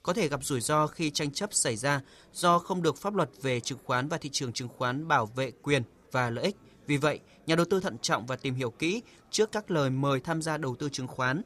có thể gặp rủi ro khi tranh chấp xảy ra do không được pháp luật về chứng khoán và thị trường chứng khoán bảo vệ quyền và lợi ích. Vì vậy, nhà đầu tư thận trọng và tìm hiểu kỹ trước các lời mời tham gia đầu tư chứng khoán,